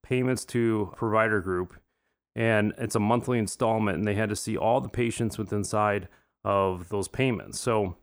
payments to a provider group and it's a monthly installment and they had to see all the patients within side of those payments so